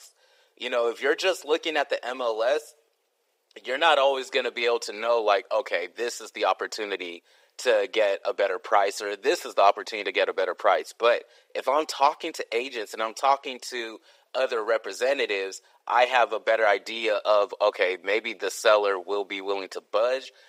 you know if you're just looking at the mls you're not always going to be able to know like okay this is the opportunity to get a better price or this is the opportunity to get a better price but if i'm talking to agents and i'm talking to other representatives I have a better idea of okay maybe the seller will be willing to budge